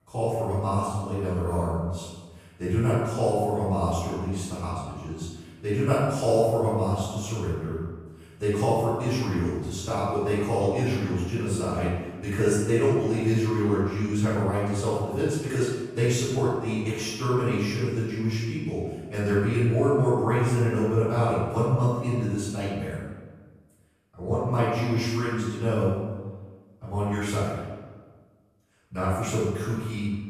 call for Hamas to lay down their arms. They do not call for Hamas to release the hostages. They do not call for Hamas to surrender. They call for Israel to stop what they call Israel's genocide because they don't believe Israel or Jews have a right to self defense because they support the extermination of the Jewish people. And they're being more and more brazen and open about it one month into this nightmare. I want my Jewish friends to know. I'm on your side. Not for some kooky